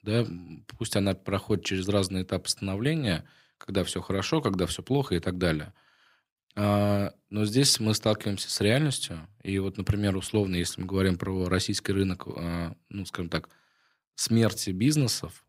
Пусть она проходит через разные этапы становления, когда все хорошо, когда все плохо и так далее. Но здесь мы сталкиваемся с реальностью. И вот, например, условно, если мы говорим про российский рынок, ну, скажем так, смерти бизнесов,